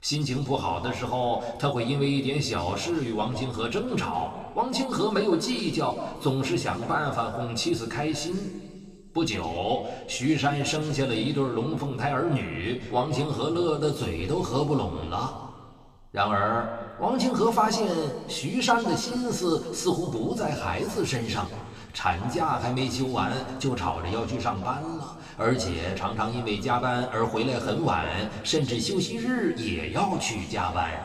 心情不好的时候，他会因为一点小事与王清河争吵。王清河没有计较，总是想办法哄妻子开心。不久，徐山生下了一对龙凤胎儿女，王清河乐得嘴都合不拢了。然而，王清河发现徐山的心思似乎不在孩子身上，产假还没休完就吵着要去上班了，而且常常因为加班而回来很晚，甚至休息日也要去加班